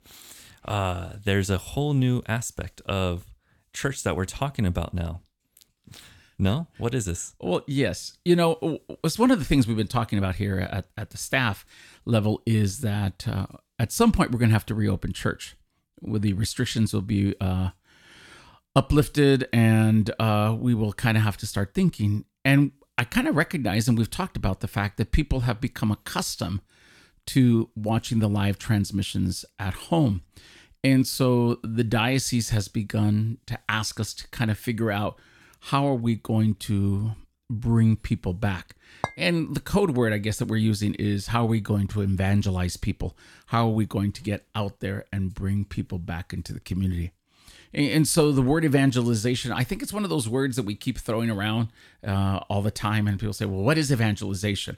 uh, there's a whole new aspect of church that we're talking about now no what is this well yes you know it's one of the things we've been talking about here at, at the staff level is that uh, at some point we're going to have to reopen church with the restrictions will be uh, uplifted and uh, we will kind of have to start thinking and i kind of recognize and we've talked about the fact that people have become accustomed to watching the live transmissions at home. And so the diocese has begun to ask us to kind of figure out how are we going to bring people back? And the code word, I guess, that we're using is how are we going to evangelize people? How are we going to get out there and bring people back into the community? And so the word evangelization, I think it's one of those words that we keep throwing around uh, all the time. And people say, well, what is evangelization?